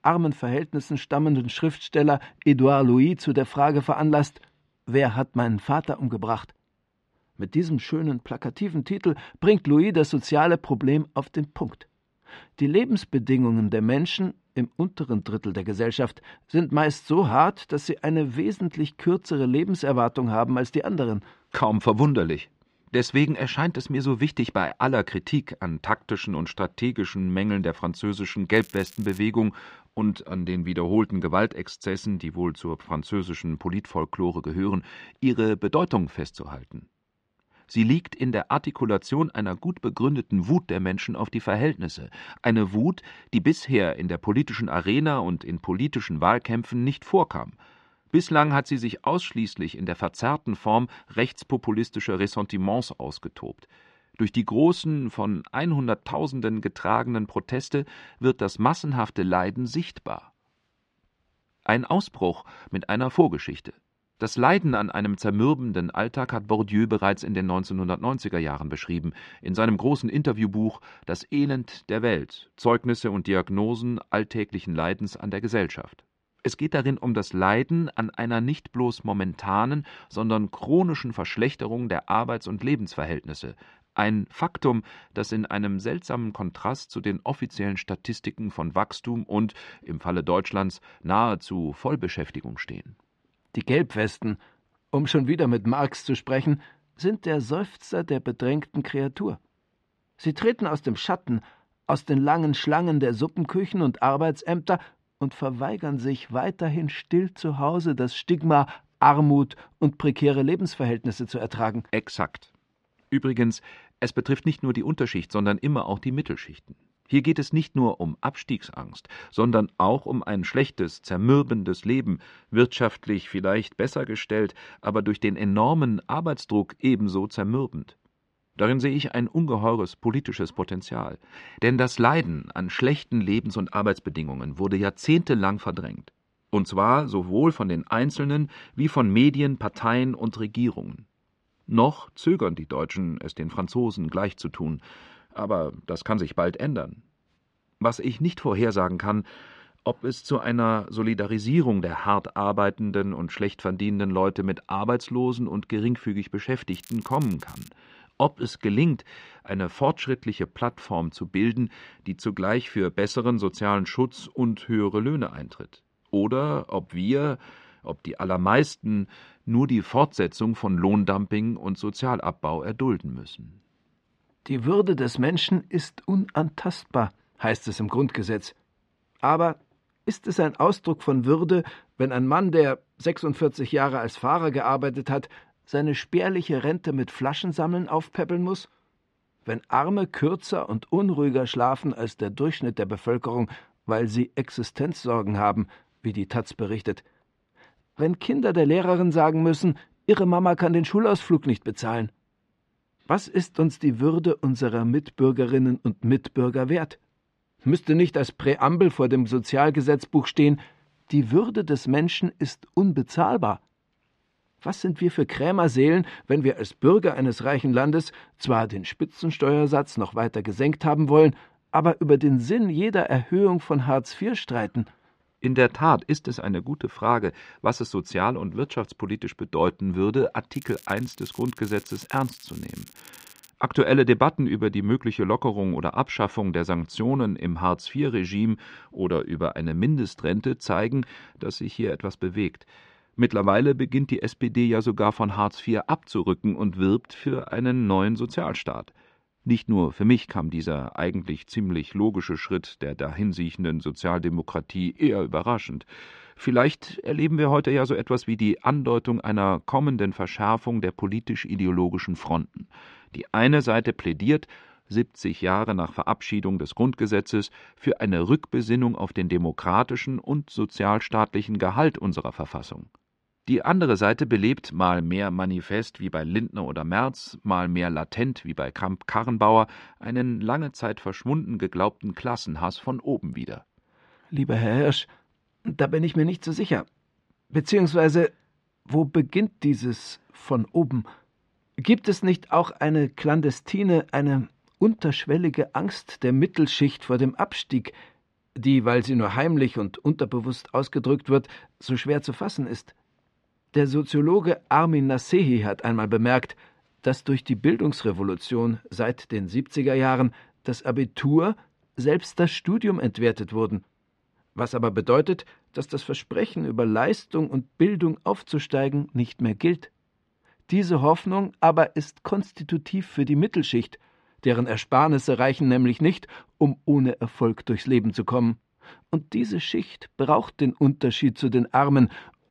armen Verhältnissen stammenden Schriftsteller Edouard Louis zu der Frage veranlasst, wer hat meinen Vater umgebracht? Mit diesem schönen plakativen Titel bringt Louis das soziale Problem auf den Punkt. Die Lebensbedingungen der Menschen im unteren Drittel der Gesellschaft, sind meist so hart, dass sie eine wesentlich kürzere Lebenserwartung haben als die anderen. Kaum verwunderlich. Deswegen erscheint es mir so wichtig, bei aller Kritik an taktischen und strategischen Mängeln der französischen Gelbwestenbewegung und an den wiederholten Gewaltexzessen, die wohl zur französischen Politfolklore gehören, ihre Bedeutung festzuhalten. Sie liegt in der Artikulation einer gut begründeten Wut der Menschen auf die Verhältnisse, eine Wut, die bisher in der politischen Arena und in politischen Wahlkämpfen nicht vorkam. Bislang hat sie sich ausschließlich in der verzerrten Form rechtspopulistischer Ressentiments ausgetobt. Durch die großen von einhunderttausenden getragenen Proteste wird das massenhafte Leiden sichtbar. Ein Ausbruch mit einer Vorgeschichte. Das Leiden an einem zermürbenden Alltag hat Bourdieu bereits in den 1990er Jahren beschrieben in seinem großen Interviewbuch Das Elend der Welt Zeugnisse und Diagnosen alltäglichen Leidens an der Gesellschaft. Es geht darin um das Leiden an einer nicht bloß momentanen, sondern chronischen Verschlechterung der Arbeits- und Lebensverhältnisse, ein Faktum, das in einem seltsamen Kontrast zu den offiziellen Statistiken von Wachstum und, im Falle Deutschlands, nahezu Vollbeschäftigung stehen. Die Gelbwesten, um schon wieder mit Marx zu sprechen, sind der Seufzer der bedrängten Kreatur. Sie treten aus dem Schatten, aus den langen Schlangen der Suppenküchen und Arbeitsämter und verweigern sich weiterhin still zu Hause das Stigma Armut und prekäre Lebensverhältnisse zu ertragen. Exakt. Übrigens, es betrifft nicht nur die Unterschicht, sondern immer auch die Mittelschichten. Hier geht es nicht nur um Abstiegsangst, sondern auch um ein schlechtes, zermürbendes Leben, wirtschaftlich vielleicht besser gestellt, aber durch den enormen Arbeitsdruck ebenso zermürbend. Darin sehe ich ein ungeheures politisches Potenzial, denn das Leiden an schlechten Lebens und Arbeitsbedingungen wurde jahrzehntelang verdrängt, und zwar sowohl von den Einzelnen wie von Medien, Parteien und Regierungen. Noch zögern die Deutschen, es den Franzosen gleichzutun, aber das kann sich bald ändern. Was ich nicht vorhersagen kann, ob es zu einer Solidarisierung der hart arbeitenden und schlecht verdienenden Leute mit Arbeitslosen und geringfügig Beschäftigten kommen kann, ob es gelingt, eine fortschrittliche Plattform zu bilden, die zugleich für besseren sozialen Schutz und höhere Löhne eintritt, oder ob wir, ob die allermeisten, nur die Fortsetzung von Lohndumping und Sozialabbau erdulden müssen. Die Würde des Menschen ist unantastbar, heißt es im Grundgesetz. Aber ist es ein Ausdruck von Würde, wenn ein Mann, der 46 Jahre als Fahrer gearbeitet hat, seine spärliche Rente mit Flaschensammeln aufpeppeln muss, wenn arme kürzer und unruhiger schlafen als der Durchschnitt der Bevölkerung, weil sie Existenzsorgen haben, wie die Taz berichtet. Wenn Kinder der Lehrerin sagen müssen, ihre Mama kann den Schulausflug nicht bezahlen, was ist uns die Würde unserer Mitbürgerinnen und Mitbürger wert? Müsste nicht als Präambel vor dem Sozialgesetzbuch stehen Die Würde des Menschen ist unbezahlbar. Was sind wir für Krämerseelen, wenn wir als Bürger eines reichen Landes zwar den Spitzensteuersatz noch weiter gesenkt haben wollen, aber über den Sinn jeder Erhöhung von Hartz IV streiten, in der Tat ist es eine gute Frage, was es sozial- und wirtschaftspolitisch bedeuten würde, Artikel 1 des Grundgesetzes ernst zu nehmen. Aktuelle Debatten über die mögliche Lockerung oder Abschaffung der Sanktionen im Hartz-IV-Regime oder über eine Mindestrente zeigen, dass sich hier etwas bewegt. Mittlerweile beginnt die SPD ja sogar von Hartz-IV abzurücken und wirbt für einen neuen Sozialstaat. Nicht nur für mich kam dieser eigentlich ziemlich logische Schritt der dahinsiechenden Sozialdemokratie eher überraschend. Vielleicht erleben wir heute ja so etwas wie die Andeutung einer kommenden Verschärfung der politisch ideologischen Fronten. Die eine Seite plädiert, siebzig Jahre nach Verabschiedung des Grundgesetzes, für eine Rückbesinnung auf den demokratischen und sozialstaatlichen Gehalt unserer Verfassung. Die andere Seite belebt, mal mehr manifest wie bei Lindner oder Merz, mal mehr latent wie bei kramp karrenbauer einen lange Zeit verschwunden geglaubten Klassenhaß von oben wieder. Lieber Herr Hirsch, da bin ich mir nicht so sicher. Beziehungsweise, wo beginnt dieses von oben? Gibt es nicht auch eine clandestine, eine unterschwellige Angst der Mittelschicht vor dem Abstieg, die, weil sie nur heimlich und unterbewusst ausgedrückt wird, so schwer zu fassen ist? Der Soziologe Armin Nasehi hat einmal bemerkt, dass durch die Bildungsrevolution seit den 70er Jahren das Abitur, selbst das Studium entwertet wurden. Was aber bedeutet, dass das Versprechen über Leistung und Bildung aufzusteigen nicht mehr gilt. Diese Hoffnung aber ist konstitutiv für die Mittelschicht, deren Ersparnisse reichen nämlich nicht, um ohne Erfolg durchs Leben zu kommen. Und diese Schicht braucht den Unterschied zu den Armen